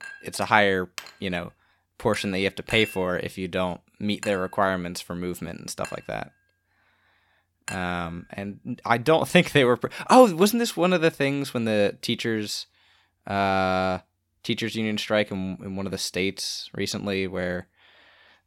it's a higher you know portion that you have to pay for if you don't meet their requirements for movement and stuff like that um, and I don't think they were, pre- Oh, wasn't this one of the things when the teachers, uh, teachers union strike in, in one of the States recently where